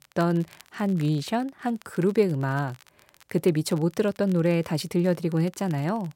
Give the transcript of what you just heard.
한 뮤지션 한 그룹의 음악 그때 미처 못 들었던 노래 다시 들려드리곤 했잖아요.